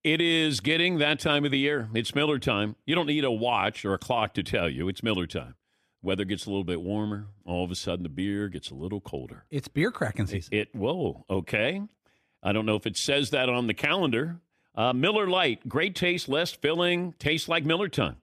It is getting that time of the year. It's Miller time. You don't need a watch or a clock to tell you. It's Miller time. Weather gets a little bit warmer. All of a sudden, the beer gets a little colder. It's beer cracking season. It, it Whoa, okay. I don't know if it says that on the calendar. Uh, Miller Light, great taste, less filling, tastes like Miller time.